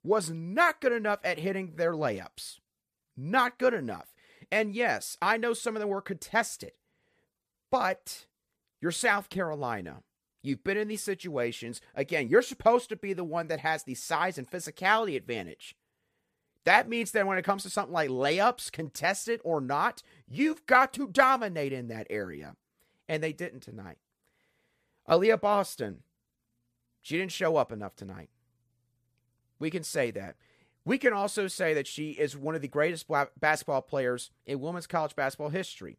was not good enough at hitting their layups. Not good enough. And yes, I know some of them were contested, but you're South Carolina. You've been in these situations. Again, you're supposed to be the one that has the size and physicality advantage. That means that when it comes to something like layups, contested or not, you've got to dominate in that area. And they didn't tonight. Aaliyah Boston, she didn't show up enough tonight. We can say that. We can also say that she is one of the greatest basketball players in women's college basketball history.